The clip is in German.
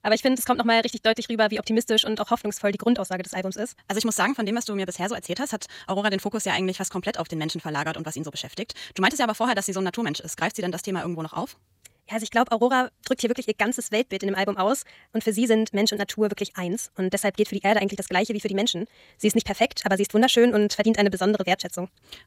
aber ich finde es kommt noch mal richtig deutlich rüber, wie optimistisch und auch hoffnungsvoll die Grundaussage des Albums ist. Also ich muss sagen, von dem was du mir bisher so erzählt hast, hat Aurora den Fokus ja eigentlich fast komplett auf den Menschen verlagert und was ihn so beschäftigt. Du meintest ja aber vorher, dass sie so ein Naturmensch ist. Greift sie denn das Thema irgendwo noch auf? Ja, also ich glaube, Aurora drückt hier wirklich ihr ganzes Weltbild in dem Album aus. Und für sie sind Mensch und Natur wirklich eins. Und deshalb geht für die Erde eigentlich das gleiche wie für die Menschen. Sie ist nicht perfekt, aber sie ist wunderschön und verdient eine besondere Wertschätzung.